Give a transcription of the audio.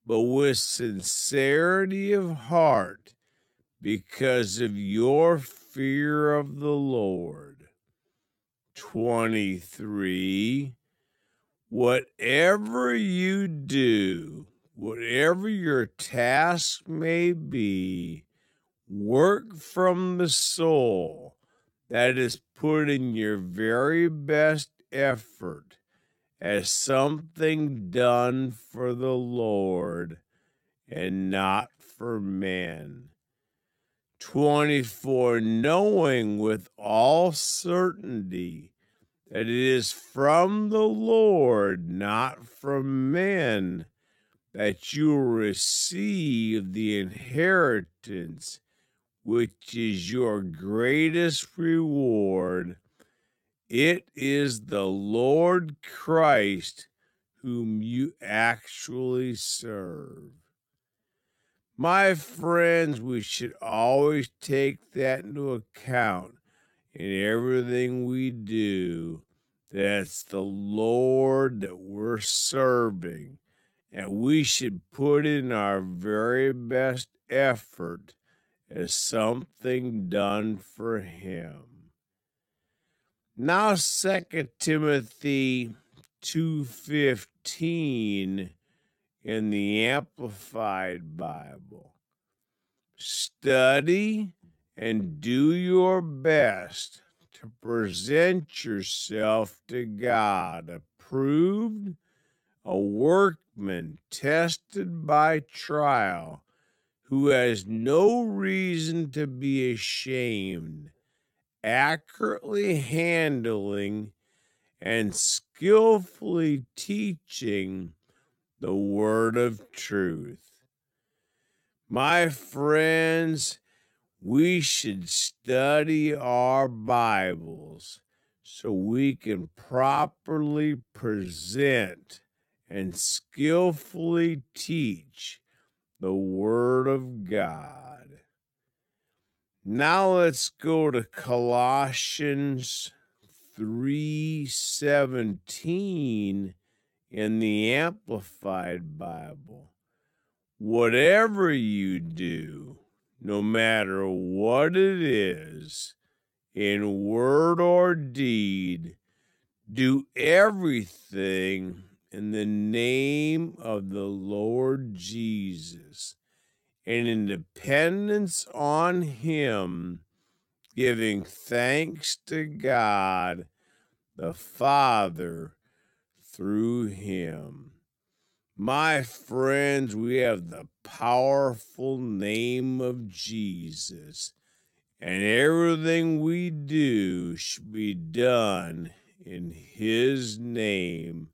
but with sincerity of heart, because of your fear of the lord." 23. "whatever you do, whatever your task may be, work from the soul, that is put in your very best effort. As something done for the Lord and not for men. Twenty four, knowing with all certainty that it is from the Lord, not from men, that you will receive the inheritance which is your greatest reward, it is the Lord Christ whom you actually serve. My friends, we should always take that into account in everything we do, that it's the Lord that we're serving, and we should put in our very best effort as something done for him. Now Second Timothy 2.15 215 in the amplified bible study and do your best to present yourself to god approved a workman tested by trial who has no reason to be ashamed accurately handling and skillfully teaching the word of truth my friends we should study our bibles so we can properly present and skillfully teach the word of god now let's go to colossians 317 in the amplified bible whatever you do no matter what it is in word or deed do everything in the name of the lord jesus and in dependence on him giving thanks to god the father through him my friends we have the powerful name of jesus and everything we do should be done in his name